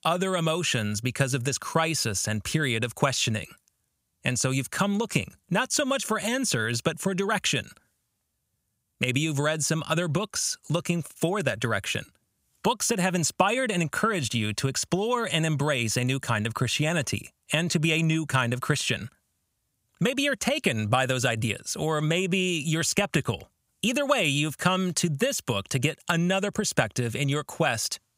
other emotions because of this crisis and period of questioning. And so you've come looking, not so much for answers, but for direction. Maybe you've read some other books looking for that direction, books that have inspired and encouraged you to explore and embrace a new kind of Christianity and to be a new kind of Christian. Maybe you're taken by those ideas, or maybe you're skeptical. Either way, you've come to this book to get another perspective in your quest